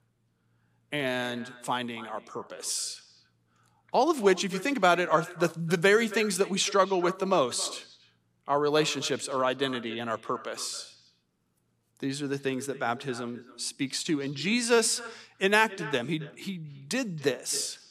and finding our purpose. All of which, if you think about it, are the, the very things that we struggle with the most our relationships, our identity, and our purpose. These are the things that baptism speaks to. And Jesus enacted them, He, he did this.